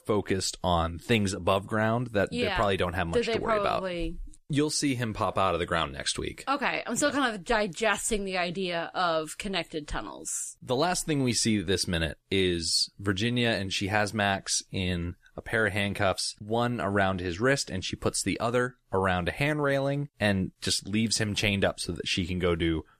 focused on things above ground that yeah. they probably don't have much Did to they worry probably- about You'll see him pop out of the ground next week. Okay, I'm still kind of digesting the idea of connected tunnels. The last thing we see this minute is Virginia and she has Max in a pair of handcuffs, one around his wrist and she puts the other around a hand railing and just leaves him chained up so that she can go do